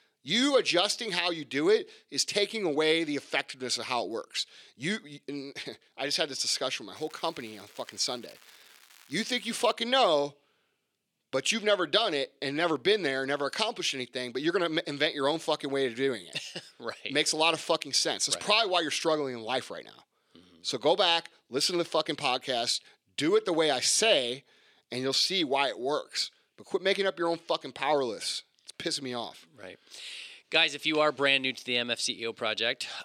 You adjusting how you do it is taking away the effectiveness of how it works. You, you I just had this discussion with my whole company on fucking Sunday. You think you fucking know, but you've never done it and never been there and never accomplished anything, but you're going to m- invent your own fucking way of doing it. right. Makes a lot of fucking sense. That's right. probably why you're struggling in life right now. Mm-hmm. So go back, listen to the fucking podcast, do it the way I say, and you'll see why it works. But quit making up your own fucking powerless pissing me off right guys if you are brand new to the mfceo project